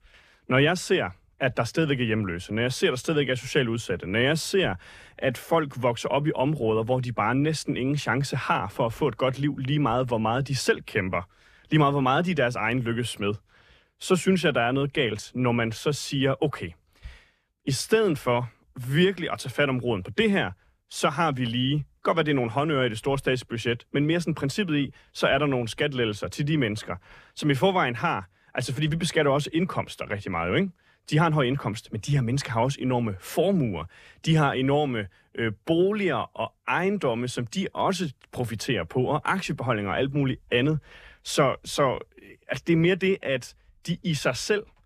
når jeg ser, at der stadigvæk er hjemløse, når jeg ser, at der stadigvæk er socialt udsatte, når jeg ser, at folk vokser op i områder, hvor de bare næsten ingen chance har for at få et godt liv, lige meget hvor meget de selv kæmper, lige meget hvor meget de er deres egen lykke med, så synes jeg, at der er noget galt, når man så siger, okay, i stedet for virkelig at tage fat om råden på det her, så har vi lige, godt være det er nogle håndører i det store statsbudget, men mere sådan princippet i, så er der nogle skattelettelser til de mennesker, som i forvejen har Altså fordi vi beskatter også indkomster rigtig meget jo, ikke? De har en høj indkomst, men de her mennesker har også enorme formuer. De har enorme øh, boliger og ejendomme, som de også profiterer på, og aktiebeholdninger og alt muligt andet. Så, så altså det er mere det, at de i sig selv,